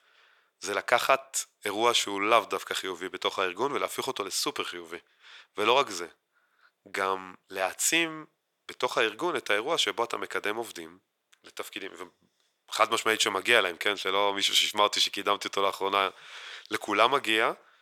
זה לקחת אירוע שהוא לאו דווקא חיובי בתוך הארגון ולהפיך אותו לסופר חיובי. ולא רק זה, גם להעצים בתוך הארגון את האירוע שבו אתה מקדם עובדים לתפקידים. חד משמעית שמגיע להם, כן? שלא מישהו ששמע אותי שקידמתי אותו לאחרונה, לכולם מגיע,